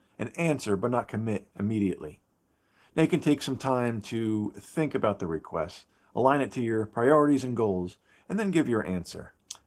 an answer but not commit immediately. Now you can take some time to think about the request, align it to your priorities and goals, and then give your answer.